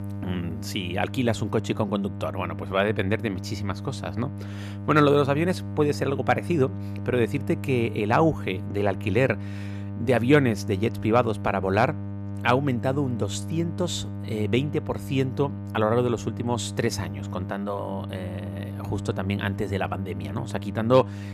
Mm, si sí, alquilas un coche con conductor, bueno, pues va a depender de muchísimas cosas, ¿no? Bueno, lo de los aviones puede ser algo parecido, pero decirte que el auge del alquiler de aviones de jets privados para volar ha aumentado un 220% a lo largo de los últimos tres años, contando eh, justo también antes de la pandemia. ¿no? O sea, quitando